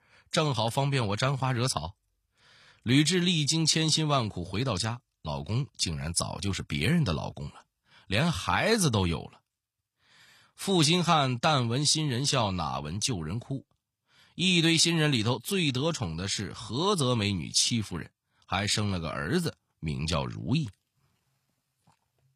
正好方便我沾花惹草。吕雉历经千辛万苦回到家，老公竟然早就是别人的老公了，连孩子都有了。负心汉，但闻新人笑，哪闻旧人哭？一堆新人里头，最得宠的是菏泽美女戚夫人，还生了个儿子，名叫如意